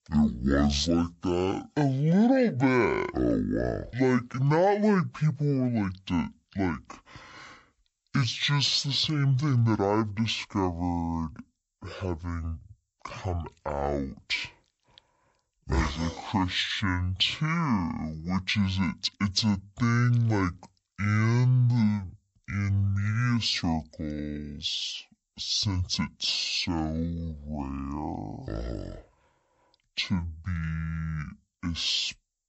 it was like that a little bit. Oh wow! Like not like people were like de- like it's just the same thing that I've discovered having come out as a Christian too, which is it's it's a thing like in the in media circles since it's so rare uh-huh. to be